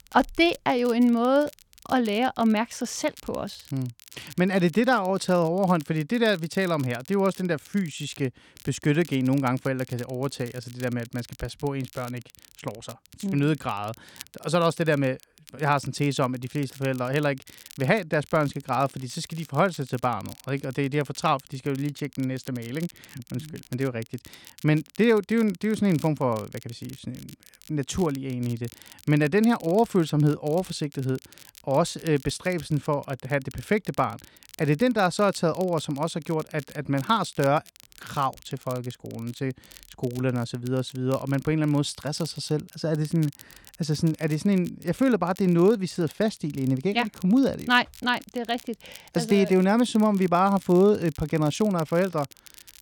Og det er jo en måde at lære at mærke sig selv på os. Hmm. Men er det det, der er overtaget overhånd? Fordi det der, vi taler om her, det er jo også den der fysiske gen, nogle gange forældre kan overtage. Altså det der med, at man skal passe på, at ens børn ikke slår sig. Det skal hmm. Og så er der også det der med jeg har sådan en tese om, at de fleste forældre heller ikke vil have, at deres børn skal græde, fordi så skal de forholde sig til barnet. Ikke? Og det er det her for travlt, for de skal jo lige tjekke den næste mail. Ikke? Undskyld, men det er jo rigtigt. Men det er jo, det, er jo, det er jo sådan en form for, hvad kan vi sige, sådan en naturlig en i det. Men er den her overfølsomhed, overforsigtighed, og også øh, bestræbelsen for at have det perfekte barn, er det den, der så er så taget over, som også har gjort, at, at man har større krav til folkeskolen, til skolerne og så videre og så videre, og man på en eller anden måde stresser sig selv, altså er det sådan, altså sådan, er det sådan en, jeg føler bare, at det er noget, vi sidder fast i, Lene. vi kan ja. ikke lige komme ud af det Nej, nej det er rigtigt. Altså, altså det, det er jo nærmest som om vi bare har fået et par generationer af forældre